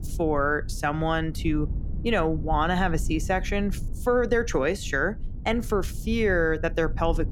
for someone to, you know, want to have a C-section for their choice, sure. And for fear that their pelvic